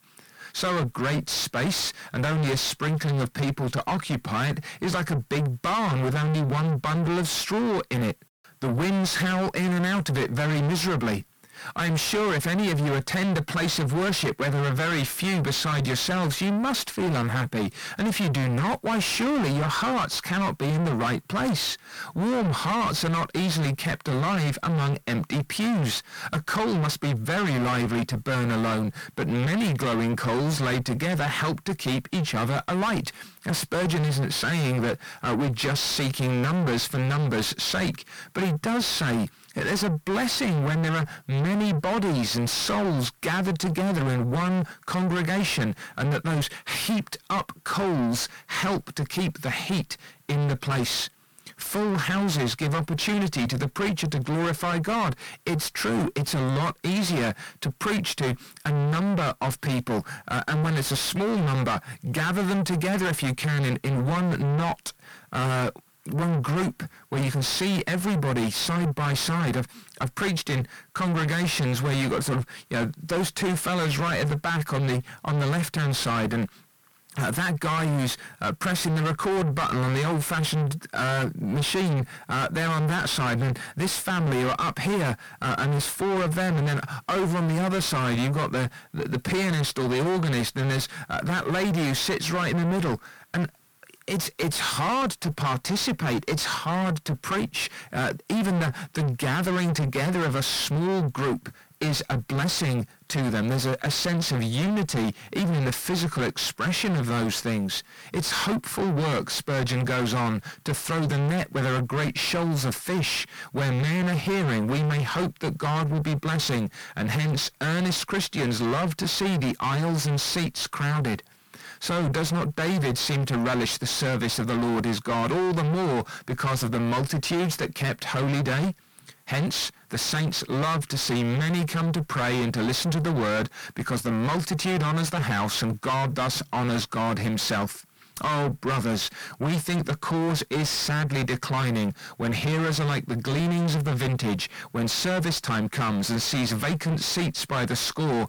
So, a great space and only a sprinkling of people to occupy it is like a big barn with only one bundle of straw in it. The winds howl in and out of it very miserably. I am sure if any of you attend a place of worship where there are very few beside yourselves, you must feel unhappy. And if you do not, why surely your hearts cannot be in the right place? Warm hearts are not easily kept alive among empty pews. A coal must be very lively to burn alone, but many glowing coals laid together help to keep each other alight. Spurgeon isn't saying that uh, we're just seeking numbers for numbers' sake, but he does say, there's a blessing when there are many bodies and souls gathered together in one congregation, and that those heaped up coals help to keep the heat in the place. Full houses give opportunity to the preacher to glorify God. It's true, it's a lot easier to preach to a number of people. Uh, and when it's a small number, gather them together if you can in, in one knot, uh, one group where you can see everybody side by side. I've, I've preached in congregations where you've got sort of you know those two fellows right at the back on the, on the left hand side and uh, that guy who's uh, pressing the record button on the old-fashioned uh, machine uh, there on that side. And then this family are up here uh, and there's four of them and then over on the other side you've got the the pianist or the organist and there's uh, that lady who sits right in the middle. It's, it's hard to participate. It's hard to preach. Uh, even the, the gathering together of a small group is a blessing to them. There's a, a sense of unity, even in the physical expression of those things. It's hopeful work, Spurgeon goes on, to throw the net where there are great shoals of fish, where men are hearing. We may hope that God will be blessing. And hence, earnest Christians love to see the aisles and seats crowded. So, does not David seem to relish the service of the Lord his God all the more because of the multitudes that kept Holy Day? Hence, the saints love to see many come to pray and to listen to the word because the multitude honours the house and God thus honours God himself. Oh brothers we think the cause is sadly declining when hearers are like the gleanings of the vintage when service time comes and sees vacant seats by the score